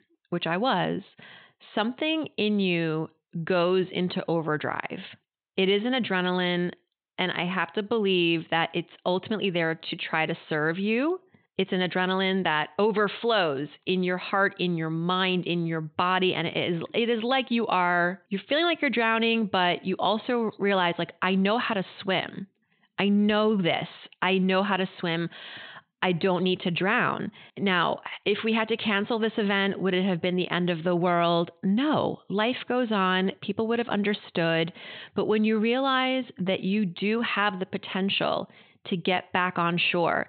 which I was, something in you goes into overdrive. It is an adrenaline. And I have to believe that it's ultimately there to try to serve you. It's an adrenaline that overflows in your heart, in your mind, in your body. And it is, it is like you are, you're feeling like you're drowning, but you also realize, like, I know how to swim. I know this. I know how to swim. I don't need to drown. Now, if we had to cancel this event, would it have been the end of the world? No. Life goes on. People would have understood. But when you realize that you do have the potential to get back on shore,